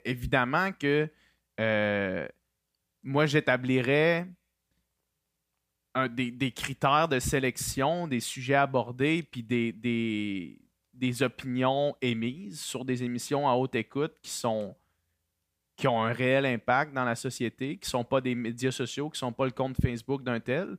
évidemment que. Euh, moi, j'établirais. Un, des, des critères de sélection, des sujets abordés, puis des. des des opinions émises sur des émissions à haute écoute qui sont qui ont un réel impact dans la société, qui sont pas des médias sociaux, qui ne sont pas le compte Facebook d'un tel.